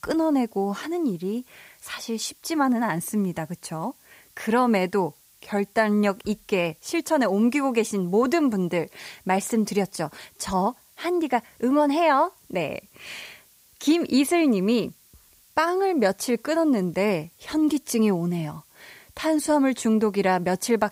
하는 일이 사실 쉽지만은 않습니다. 그렇죠? 그럼에도 결단력 있게 실천에 옮기고 계신 모든 분들 말씀드렸죠. 저 한디가 응원해요. 네. 김이슬 님이 빵을 며칠 끊었는데 현기증이 오네요. 탄수화물 중독이라 며칠